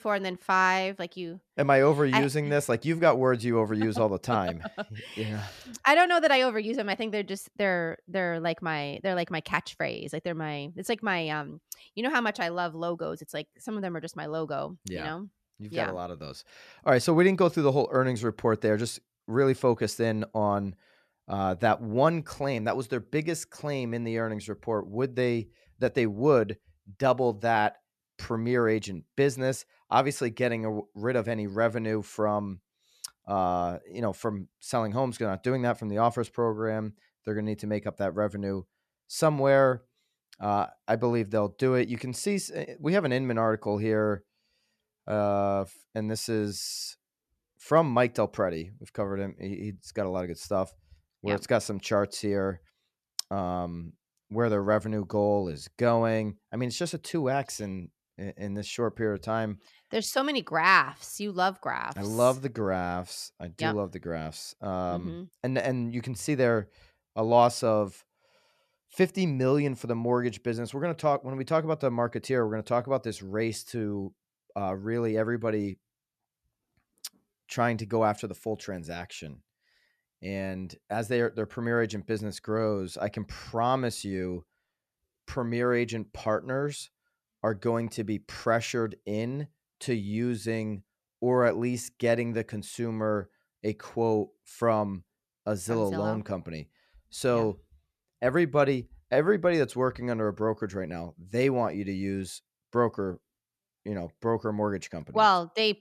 and then five like you am i overusing I... this like you've got words you overuse all the time Yeah. i don't know that i overuse them i think they're just they're they're like my they're like my catchphrase like they're my it's like my um you know how much i love logos it's like some of them are just my logo yeah. you know you've yeah. got a lot of those all right so we didn't go through the whole earnings report there just really focused in on uh, that one claim, that was their biggest claim in the earnings report, would they, that they would double that premier agent business, obviously getting a, rid of any revenue from, uh, you know, from selling homes, not doing that from the offers program. They're going to need to make up that revenue somewhere. Uh, I believe they'll do it. You can see, we have an Inman article here, uh, and this is from Mike DelPretty. We've covered him. He, he's got a lot of good stuff. Where yep. it's got some charts here, um, where the revenue goal is going. I mean, it's just a two X in in this short period of time. There's so many graphs. You love graphs. I love the graphs. I do yep. love the graphs. Um, mm-hmm. And and you can see there a loss of fifty million for the mortgage business. We're going to talk when we talk about the marketeer, We're going to talk about this race to uh, really everybody trying to go after the full transaction. And as their their premier agent business grows, I can promise you, premier agent partners are going to be pressured in to using or at least getting the consumer a quote from a Zillow loan company. So yeah. everybody, everybody that's working under a brokerage right now, they want you to use broker. You know, broker mortgage company. Well, they